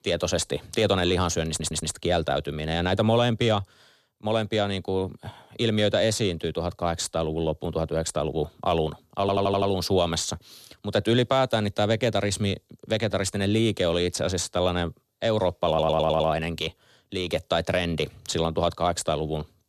tietoisesti, tietoinen lihansyönnistä kieltäytyminen ja näitä molempia, molempia niin kuin ilmiöitä esiintyy 1800-luvun loppuun, 1900-luvun alun, alun Suomessa. Mutta ylipäätään niin tämä vegetaristinen liike oli itse asiassa tällainen eurooppalainenkin liike tai trendi silloin 1800-luvun